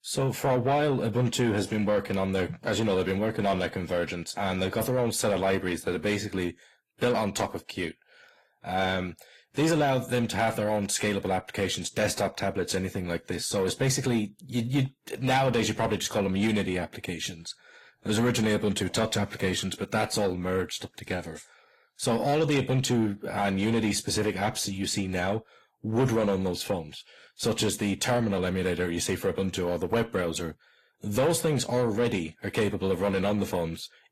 So for a while, Ubuntu has been working on their, as you know, they've been working on their convergence, and they've got their own set of libraries that are basically. Built on top of Qt. Um, these allow them to have their own scalable applications, desktop tablets, anything like this. So it's basically, you, you, nowadays, you probably just call them Unity applications. It was originally Ubuntu touch applications, but that's all merged up together. So all of the Ubuntu and Unity specific apps that you see now would run on those phones, such as the terminal emulator you see for Ubuntu or the web browser. Those things already are capable of running on the phones